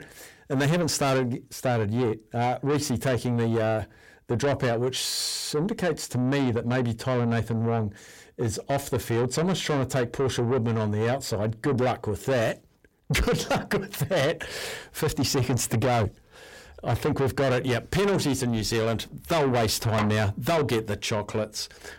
and they haven't started started yet. Uh, Reese taking the uh, the dropout, which indicates to me that maybe Tyler Nathan Wong is off the field. Someone's trying to take Portia Woodman on the outside. Good luck with that. Good luck with that. Fifty seconds to go. I think we've got it. Yeah, penalties in New Zealand. They'll waste time now. They'll get the chocolates.